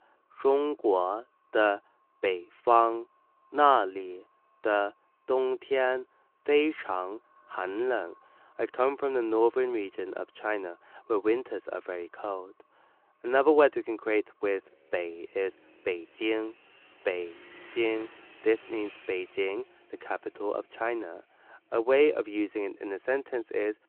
Tian Fei Han I come from the northern region of China, where winters are very cold. Another word we can create with "bei" is "beijing." Beijing. This means Beijing, the capital of China. A way of using it in a sentence is: